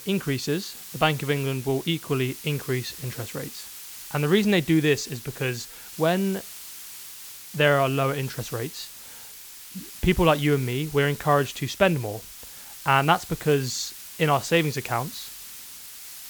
increases the bank of england will equally increase interest rates and the reason they do this is because when there are lower interest rates people like you and me we're encouraged to spend more and that's because in our savings accounts